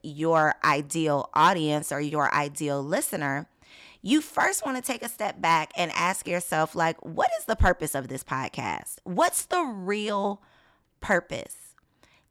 your ideal audience or your ideal listener you first want to take a step back and ask yourself like what is the purpose of this podcast what's the real purpose